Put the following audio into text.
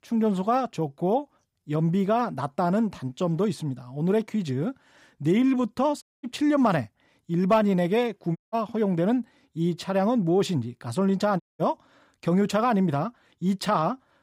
충전소가 적고 연비가 낮다는 단점도 있습니다. 오늘의 퀴즈, 내일부터 37년 만에 일반인에게 구매가 허용되는 이 차량은 무엇인지? 가솔린차 아니고요. 경유차가 아닙니다. 이차